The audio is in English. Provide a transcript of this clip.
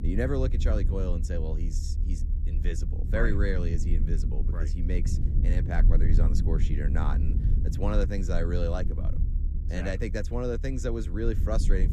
you never look at Charlie coyle and say, well, he's he's invisible. Very right. rarely is he invisible because right. he makes an impact whether he's on the score sheet or not. And that's one of the things that I really like about him. Exactly. And I think that's one of the things that was really frustrating